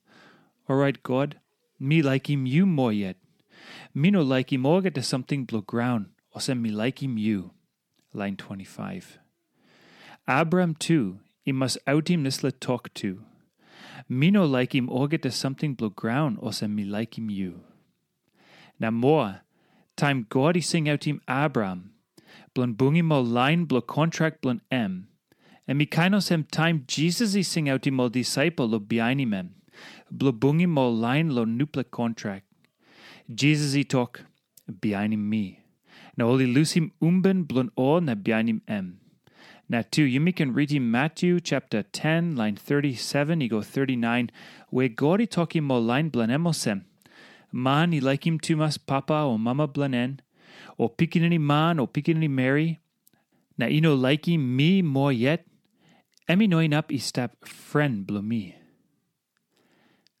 God me like him you more yet me no like him more get to something blow ground or sem me like him you line twenty five. Abraham too, he must out him this let talk to. Me no like him or get a something blow ground or send me like him you. Now more, time God he sing out Abram, blon him Abraham. Blun bung line blow contract blun M. And me kind of same time Jesus he sing out him all disciple lo behind him M. line lo nuple contract. Jesus he talk behind him me. Now all he lose him umben blun O na behind M. Now, too, you me can read in Matthew chapter 10, line 37, ego 39, where God is talking more line, Man, he like him too much, Papa or Mama Blanen? Or picking any man or picking any Mary? Now, e no like him me more yet? And noin up is step friend, me.